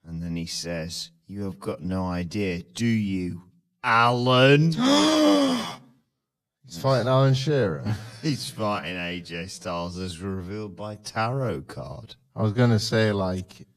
And then he says, You have got no idea, do you? Alan! He's fighting Alan Shearer. He's fighting AJ Styles, as revealed by Tarot Card. I was going to say, like,